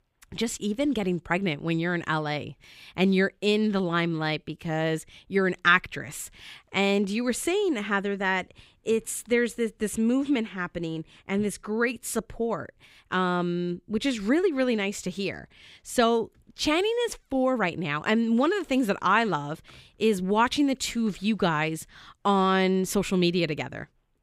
just even getting pregnant when you're in LA and you're in the limelight because you're an actress. And you were saying, Heather, that it's, there's this, this movement happening and this great support, um, which is really, really nice to hear. So, Channing is four right now. And one of the things that I love is watching the two of you guys on social media together